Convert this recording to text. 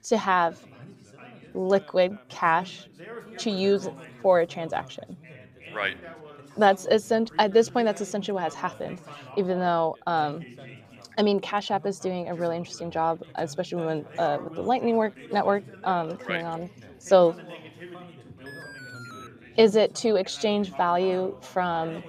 to have liquid cash to use for a transaction right that's at this point that's essentially what has happened even though um, i mean cash app is doing a really interesting job especially when uh, with the lightning work network um, coming right. on so is it to exchange value from